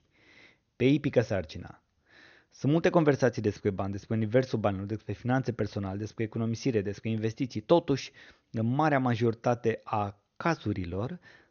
Pe ei pică sarcina. Sunt multe conversații despre bani, despre universul banilor, despre finanțe personale, despre economisire, despre investiții. Totuși, în marea majoritate a cazurilor